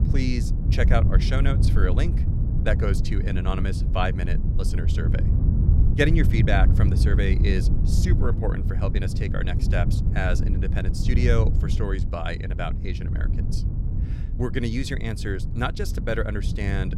please check out our show notes for a link that goes to an anonymous five minute listener survey. Getting your feedback from the survey is super important for helping us take our next steps as an independent studio for stories by and about Asian Americans we're going to use your answers not just to better understand